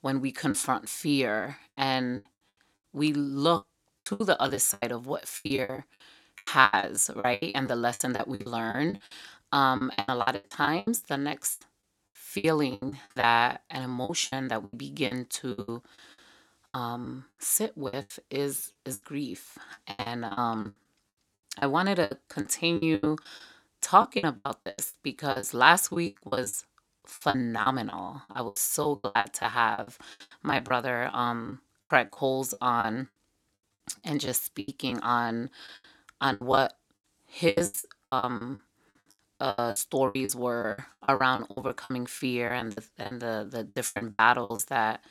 when we confront fear and we look to the other side of what fear has, right? And the lesson that we learn. Um, and a lot of times, the next feeling that an emotion that we begin to um, sit with is is grief and um, i wanted to continue talking about this because last week was phenomenal i was so glad to have my brother um craig cole's on and just speaking on on what his um uh, stories were around overcoming fear and the and the the different battles that